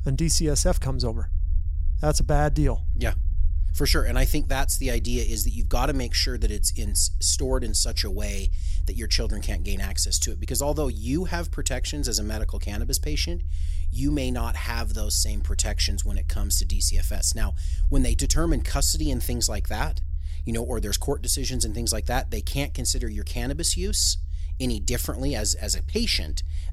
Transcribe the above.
and DCSF comes over. That's a bad deal. Yeah. For sure. And I think that's the idea is that you've got to make sure that it's in, stored in such a way that your children can't gain access to it. Because although you have protections as a medical cannabis patient, you may not have those same protections when it comes to DCFS. Now, when they determine custody and things like that, you know, or there's court decisions and things like that, they can't consider your cannabis use any differently as as a patient